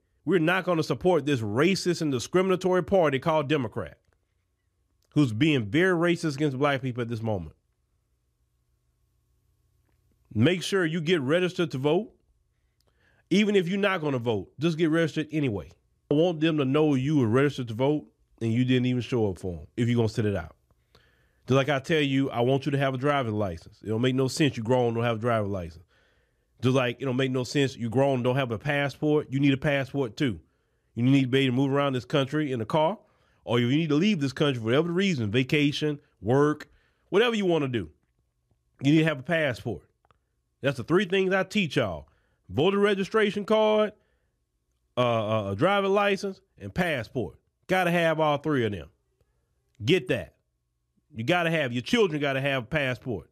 we're not going to support this racist and discriminatory party called democrat who's being very racist against black people at this moment Make sure you get registered to vote. Even if you're not going to vote, just get registered anyway. I want them to know you were registered to vote and you didn't even show up for them if you're going to sit it out. Just like I tell you, I want you to have a driving license. It don't make no sense you grown and don't have a driving license. Just like it don't make no sense you grown and don't have a passport. You need a passport too. You need to be able to move around this country in a car, or you need to leave this country for whatever reason, vacation, work, whatever you want to do. You need to have a passport. That's the three things I teach y'all: voter registration card, uh, a driver license, and passport. Got to have all three of them. Get that. You got to have your children. Got to have a passport.